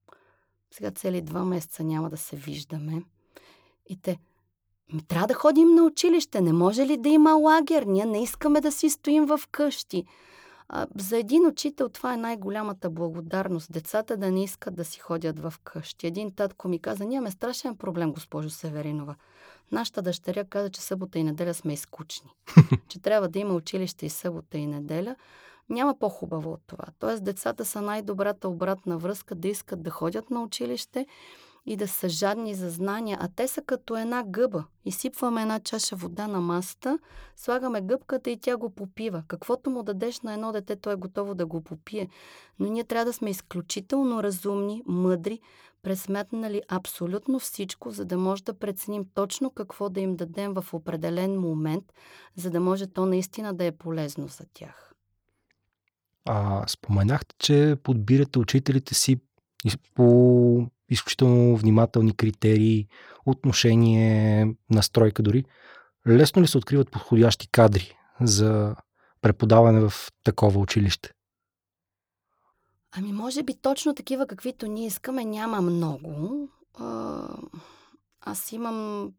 сега цели два месеца няма да се виждаме. И те, ми, трябва да ходим на училище, не може ли да има лагер, ние не искаме да си стоим в къщи. А, за един учител това е най-голямата благодарност. Децата да не искат да си ходят в къщи. Един татко ми каза, ние имаме е страшен проблем, госпожо Северинова. Нашата дъщеря каза, че събота и неделя сме изкучни. че трябва да има училище и събота и неделя. Няма по-хубаво от това. Тоест, децата са най-добрата обратна връзка да искат да ходят на училище и да са жадни за знания, а те са като една гъба. Изсипваме една чаша вода на маста, слагаме гъбката и тя го попива. Каквото му дадеш на едно дете, то е готово да го попие. Но ние трябва да сме изключително разумни, мъдри, пресметнали абсолютно всичко, за да може да преценим точно какво да им дадем в определен момент, за да може то наистина да е полезно за тях а, споменахте, че подбирате учителите си по изключително внимателни критерии, отношение, настройка дори. Лесно ли се откриват подходящи кадри за преподаване в такова училище? Ами може би точно такива, каквито ние искаме, няма много. А, аз имам